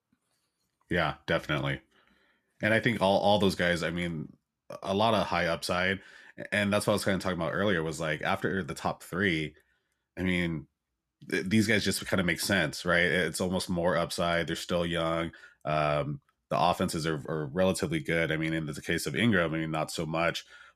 yeah definitely and i think all all those guys i mean a lot of high upside and that's what i was kind of talking about earlier was like after the top 3 i mean th- these guys just kind of make sense right it's almost more upside they're still young um the offenses are, are relatively good. I mean, in the case of Ingram, I mean, not so much,